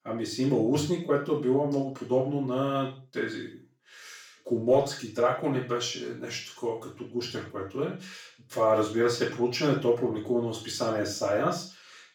Ами си има устни, което било много подобно на тези комодски дракони, беше нещо такова като гущер, което е. Това разбира се е проучване, то публикувано в списание Science